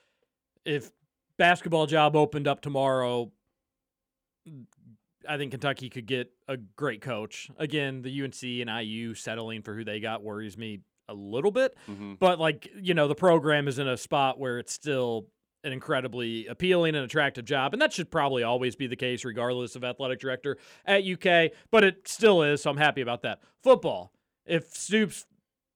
if basketball job opened up tomorrow I think Kentucky could get a great coach. Again, the UNC and IU settling for who they got worries me a little bit. Mm -hmm. But, like, you know, the program is in a spot where it's still an incredibly appealing and attractive job. And that should probably always be the case, regardless of athletic director at UK. But it still is. So I'm happy about that. Football if Stoops